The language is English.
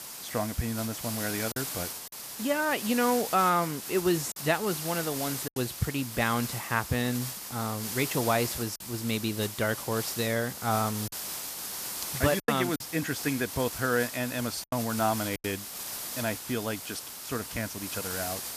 strong opinion on this one way or the other but yeah you know um, it was that was one of the ones that was pretty bound to happen um, Rachel Weiss was was maybe the dark horse there Um. But, I do think um, it was interesting that both her and Emma Stone were nominated and I feel like just sort of canceled each other out.